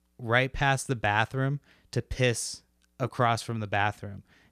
right past the bathroom to piss across from the bathroom